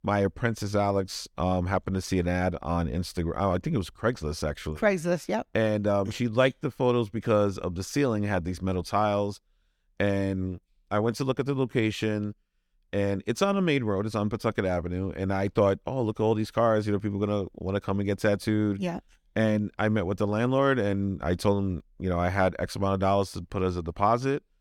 My apprentice Alex um, happened to see an ad on Instagram. Oh, I think it was Craigslist, actually. Craigslist, yep. And um, she liked the photos because of the ceiling it had these metal tiles. And I went to look at the location, and it's on a main road. It's on Pawtucket Avenue. And I thought, oh, look at all these cars. You know, people are gonna want to come and get tattooed. Yeah. And I met with the landlord, and I told him, you know, I had X amount of dollars to put as a deposit.